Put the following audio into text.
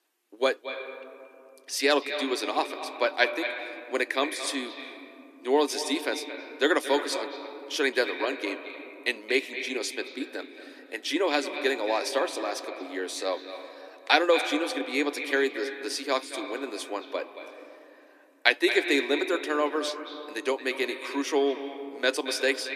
what Seattle can do as an offense. But I think when it comes to New Orleans' defense, they're going to focus on shutting down the run game and making Geno Smith beat them. And Gino hasn't been getting a lot of starts the last couple of years. So I don't know if Gino's going to be able to carry the, the Seahawks to win in this one, but I think if they limit their turnovers and they don't make any crucial mental mistakes,